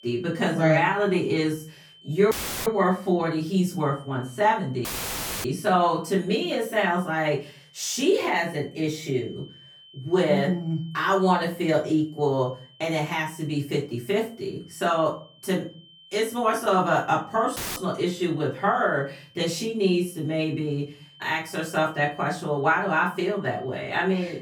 because right. the reality is you're worth 40, he's worth 170. So to me, it sounds like she has an issue with mm-hmm. I want to feel equal and it has to be 50 50. So to, it's more so of a, a personal issue with her that she needs to maybe ask herself that question well, why do I feel that way? I mean,